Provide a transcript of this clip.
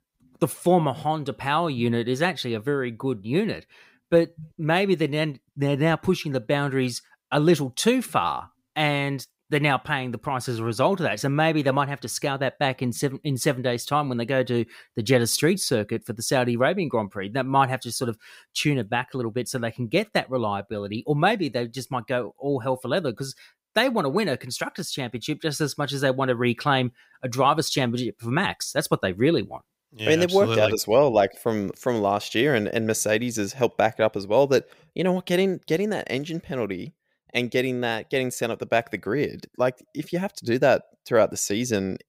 the former honda power unit is actually a very good unit but maybe they're now pushing the boundaries a little too far, and they're now paying the price as a result of that. So maybe they might have to scale that back in seven, in seven days' time when they go to the Jeddah Street Circuit for the Saudi Arabian Grand Prix. That might have to sort of tune it back a little bit so they can get that reliability. Or maybe they just might go all hell for leather because they want to win a constructors' championship just as much as they want to reclaim a drivers' championship for Max. That's what they really want. Yeah, I mean they've absolutely. worked out like, as well, like from from last year and, and Mercedes has helped back it up as well. That you know what, getting getting that engine penalty and getting that getting sent up the back of the grid, like if you have to do that throughout the season